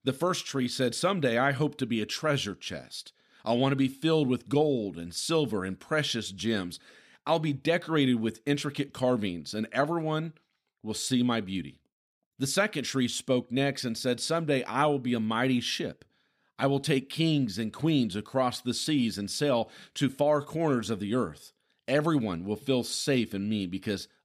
The first tree said, Someday I hope to be a treasure chest. I want to be filled with gold and silver and precious gems. I'll be decorated with intricate carvings and everyone will see my beauty. The second tree spoke next and said, "Someday I will be a mighty ship. I will take kings and queens across the seas and sail to far corners of the earth. Everyone will feel safe in me because